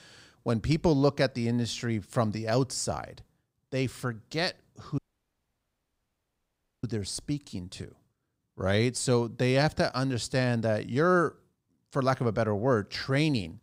when people look at the industry from the outside, they forget. Who they're speaking to, right? So they have to understand that you're, for lack of a better word, training